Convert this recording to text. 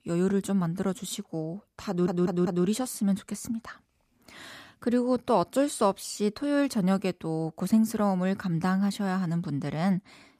여유를 좀 만들어주시고 다 누리셨으면 좋겠습니다. 그리고 또 어쩔 수 없이 토요일 저녁에도 고생스러움을 감당하셔야 하는 분들은